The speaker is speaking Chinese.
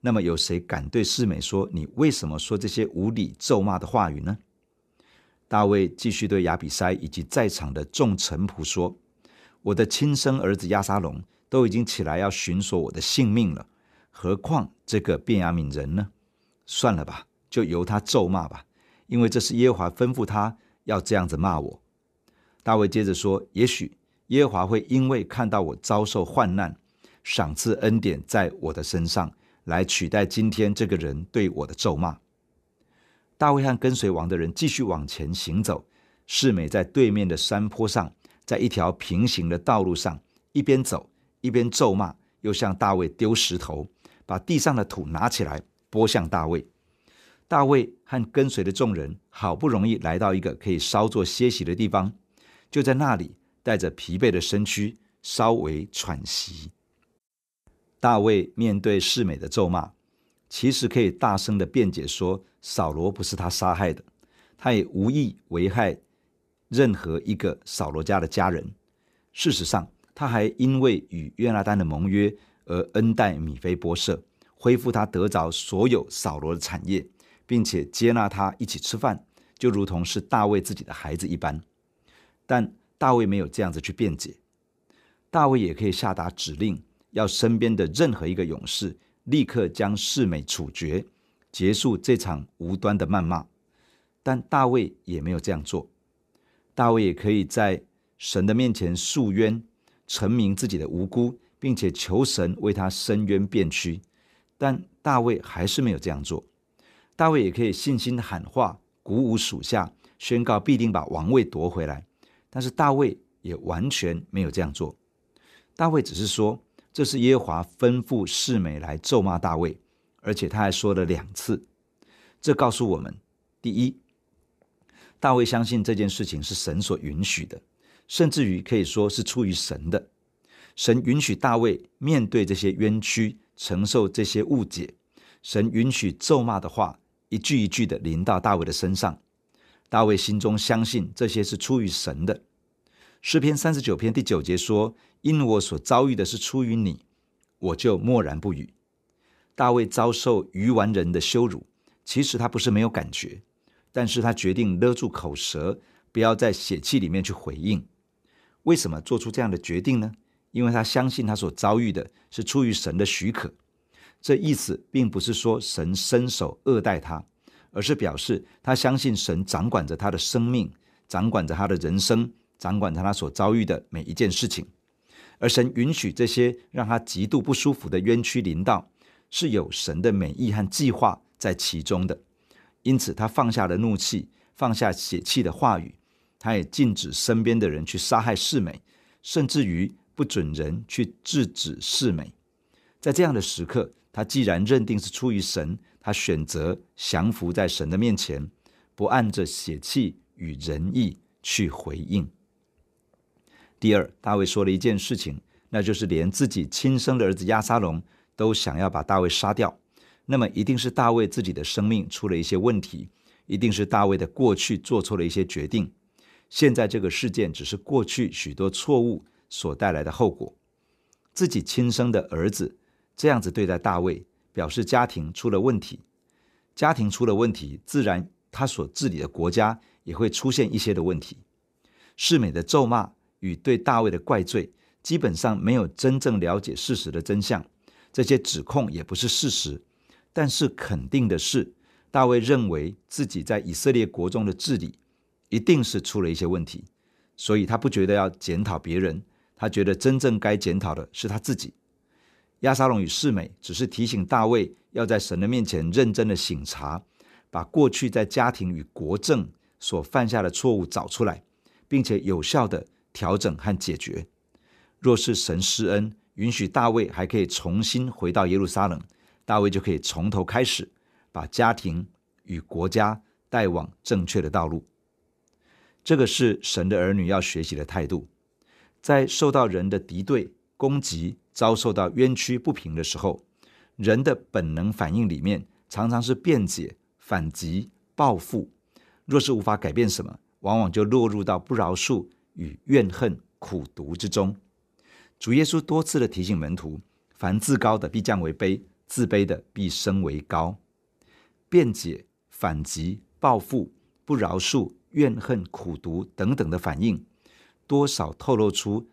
那么有谁敢对世美说你为什么说这些无理咒骂的话语呢？”大卫继续对亚比塞以及在场的众臣仆说：“我的亲生儿子亚沙龙都已经起来要寻索我的性命了，何况这个变雅悯人呢？算了吧，就由他咒骂吧，因为这是耶和华吩咐他要这样子骂我。”大卫接着说：“也许。”耶和华会因为看到我遭受患难，赏赐恩典在我的身上，来取代今天这个人对我的咒骂。大卫和跟随王的人继续往前行走。世美在对面的山坡上，在一条平行的道路上，一边走一边咒骂，又向大卫丢石头，把地上的土拿起来拨向大卫。大卫和跟随的众人好不容易来到一个可以稍作歇息的地方，就在那里。带着疲惫的身躯，稍微喘息。大卫面对世美的咒骂，其实可以大声的辩解说，扫罗不是他杀害的，他也无意危害任何一个扫罗家的家人。事实上，他还因为与约拿丹的盟约而恩待米非波设，恢复他得着所有扫罗的产业，并且接纳他一起吃饭，就如同是大卫自己的孩子一般。但大卫没有这样子去辩解。大卫也可以下达指令，要身边的任何一个勇士立刻将世美处决，结束这场无端的谩骂。但大卫也没有这样做。大卫也可以在神的面前诉冤，成明自己的无辜，并且求神为他伸冤辩屈。但大卫还是没有这样做。大卫也可以信心喊话，鼓舞属下，宣告必定把王位夺回来。但是大卫也完全没有这样做。大卫只是说：“这是耶和华吩咐世美来咒骂大卫。”而且他还说了两次。这告诉我们，第一，大卫相信这件事情是神所允许的，甚至于可以说是出于神的。神允许大卫面对这些冤屈，承受这些误解。神允许咒骂的话一句一句的淋到大卫的身上。大卫心中相信这些是出于神的。诗篇三十九篇第九节说：“因我所遭遇的是出于你，我就默然不语。”大卫遭受鱼丸人的羞辱，其实他不是没有感觉，但是他决定勒住口舌，不要在血气里面去回应。为什么做出这样的决定呢？因为他相信他所遭遇的是出于神的许可。这意思并不是说神伸手恶待他。而是表示他相信神掌管着他的生命，掌管着他的人生，掌管着他所遭遇的每一件事情。而神允许这些让他极度不舒服的冤屈领导是有神的美意和计划在其中的。因此，他放下了怒气，放下血气的话语，他也禁止身边的人去杀害世美，甚至于不准人去制止世美。在这样的时刻，他既然认定是出于神。他选择降服在神的面前，不按着血气与仁义去回应。第二，大卫说了一件事情，那就是连自己亲生的儿子亚沙龙都想要把大卫杀掉。那么，一定是大卫自己的生命出了一些问题，一定是大卫的过去做错了一些决定。现在这个事件只是过去许多错误所带来的后果。自己亲生的儿子这样子对待大卫。表示家庭出了问题，家庭出了问题，自然他所治理的国家也会出现一些的问题。世美的咒骂与对大卫的怪罪，基本上没有真正了解事实的真相。这些指控也不是事实，但是肯定的是，大卫认为自己在以色列国中的治理，一定是出了一些问题。所以他不觉得要检讨别人，他觉得真正该检讨的是他自己。亚撒龙与世美只是提醒大卫，要在神的面前认真的醒察，把过去在家庭与国政所犯下的错误找出来，并且有效的调整和解决。若是神施恩，允许大卫还可以重新回到耶路撒冷，大卫就可以从头开始，把家庭与国家带往正确的道路。这个是神的儿女要学习的态度，在受到人的敌对攻击。遭受到冤屈不平的时候，人的本能反应里面常常是辩解、反击、报复。若是无法改变什么，往往就落入到不饶恕与怨恨、苦读之中。主耶稣多次的提醒门徒：凡自高的必降为卑，自卑的必升为高。辩解、反击、报复、不饶恕、怨恨、苦读等等的反应，多少透露出